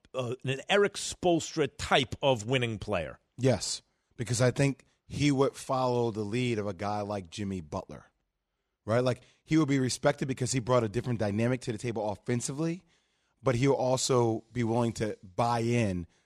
a, a an Eric Spolstra type of winning player? Yes, because I think he would follow the lead of a guy like Jimmy Butler, right? Like he would be respected because he brought a different dynamic to the table offensively, but he'll also be willing to buy in